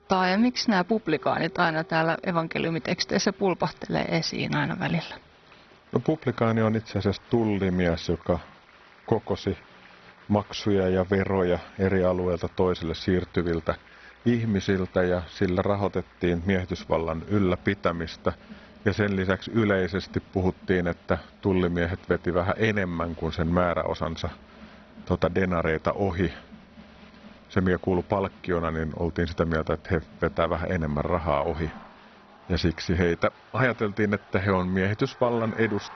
ja miksi nämä publikaanit aina täällä evankeliumiteksteissä pulpahtelee esiin aina välillä? No publikaani on itse asiassa tullimies, joka kokosi maksuja ja veroja eri alueelta toiselle siirtyviltä ihmisiltä ja sillä rahoitettiin miehitysvallan ylläpitämistä. Ja sen lisäksi yleisesti puhuttiin, että tullimiehet veti vähän enemmän kuin sen määräosansa tota denareita ohi. Se, mikä kuului palkkiona, niin oltiin sitä mieltä, että he vetävät vähän enemmän rahaa ohi. Ja siksi heitä ajateltiin, että he on miehitysvallan